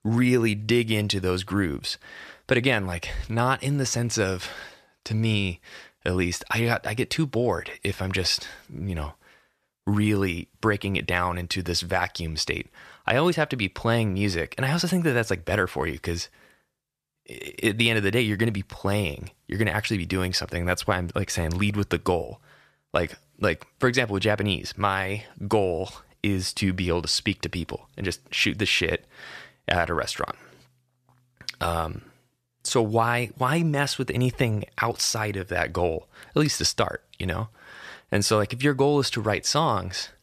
really dig into those grooves but again like not in the sense of to me at least i got, i get too bored if i'm just you know really breaking it down into this vacuum state i always have to be playing music and i also think that that's like better for you cuz at the end of the day you're going to be playing you're going to actually be doing something that's why i'm like saying lead with the goal like like for example with japanese my goal is to be able to speak to people and just shoot the shit at a restaurant um, so why, why mess with anything outside of that goal at least to start you know and so like if your goal is to write songs